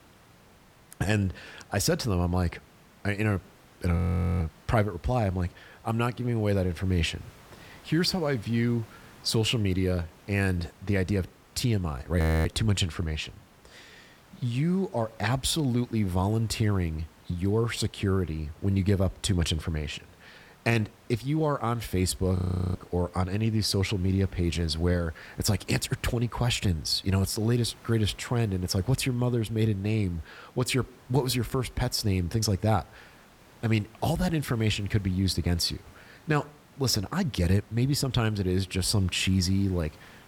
And I said to them, I'm like, in a, in a private reply, I'm like, I'm not giving away that information. Here's how I view social media and the idea of TMI, right? Too much information you are absolutely volunteering your security when you give up too much information and if you are on facebook or on any of these social media pages where it's like answer 20 questions you know it's the latest greatest trend and it's like what's your mother's maiden name what's your what was your first pet's name things like that i mean all that information could be used against you now Listen, I get it. Maybe sometimes it is just some cheesy, like